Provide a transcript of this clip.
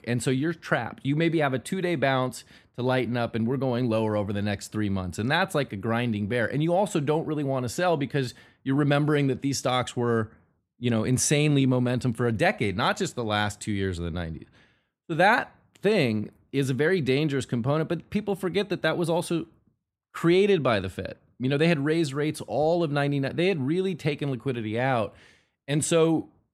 and so you're trapped you maybe have a two day bounce to lighten up and we're going lower over the next three months and that's like a grinding bear and you also don't really want to sell because you're remembering that these stocks were you know insanely momentum for a decade not just the last two years of the 90s so that thing is a very dangerous component but people forget that that was also created by the fed you know, they had raised rates all of 99. They had really taken liquidity out. And so,